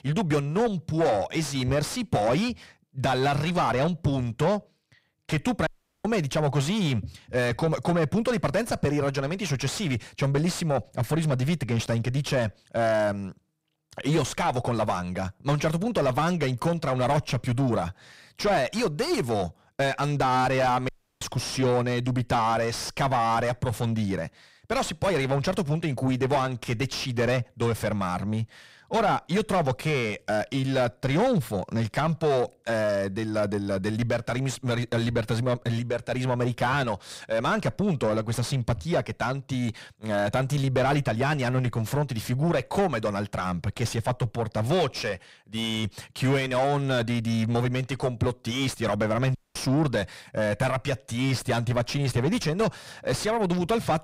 Il dubbio non può esimersi poi dall'arrivare a un punto che tu prendi come, diciamo così, eh, com- come punto di partenza per i ragionamenti successivi. C'è un bellissimo aforismo di Wittgenstein che dice, ehm, io scavo con la vanga, ma a un certo punto la vanga incontra una roccia più dura. Cioè io devo eh, andare a mettere discussione, dubitare, scavare, approfondire. Però si poi arriva a un certo punto in cui devo anche decidere dove fermarmi. Ora io trovo che eh, il trionfo nel campo eh, del, del, del libertarism, libertarismo, libertarismo americano eh, ma anche appunto questa simpatia che tanti, eh, tanti liberali italiani hanno nei confronti di figure come Donald Trump che si è fatto portavoce di QAnon di, di movimenti complottisti robe veramente assurde eh, terrapiattisti, antivaccinisti e via dicendo eh, sia proprio dovuto al